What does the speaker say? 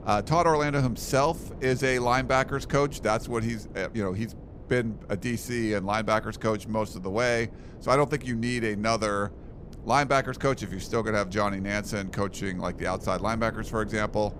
Uh, Todd Orlando himself is a linebackers coach. That's what he's, you know, he's been a DC and linebackers coach most of the way. So I don't think you need another linebackers coach if you're still going to have Johnny Nansen coaching like the outside linebackers, for example.